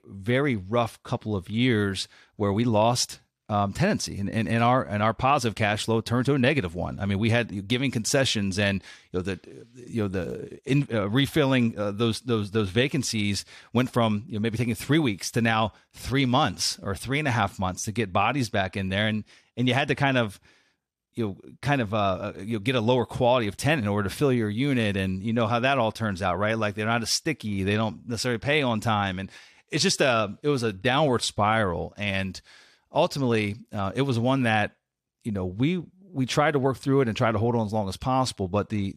very rough couple of years where we lost um, tenancy. And, and and our and our positive cash flow turned to a negative one. I mean, we had you know, giving concessions and you know the you know the in, uh, refilling uh, those those those vacancies went from you know, maybe taking three weeks to now three months or three and a half months to get bodies back in there and and you had to kind of you know kind of uh you know, get a lower quality of tenant in order to fill your unit and you know how that all turns out right? Like they're not as sticky, they don't necessarily pay on time, and it's just a it was a downward spiral and. Ultimately, uh, it was one that you know we we tried to work through it and try to hold on as long as possible. But the